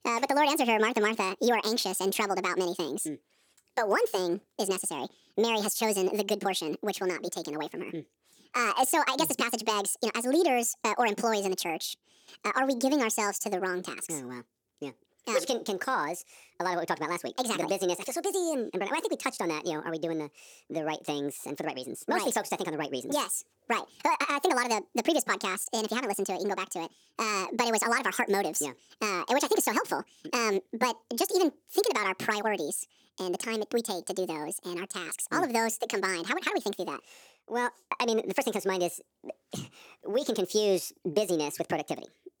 Uh, but the Lord answered her, Martha, Martha, you are anxious and troubled about many things. Mm. But one thing is necessary Mary has chosen the good portion which will not be taken away from her. Mm. Uh, so, I guess this passage begs, you know, as leaders uh, or employees in the church, uh, are we giving ourselves to the wrong tasks? Oh, wow. Yeah. Um, Which can can cause a lot of what we talked about last week. Exactly. The busyness. I feel so busy and burned out. Well, I think we touched on that. You know, are we doing the the right things and for the right reasons? Mostly right. focused, I think, on the right reasons. Yes. Right, I think a lot of the the previous podcast, and if you haven't listened to it, you can go back to it. Uh, but it was a lot of our heart motives, yeah. uh, which I think is so helpful. Um, but just even thinking about our priorities and the time that we take to do those and our tasks, mm. all of those that combined, how would, how do we think through that? Well, I mean, the first thing that comes to mind is we can confuse. Busyness with productivity.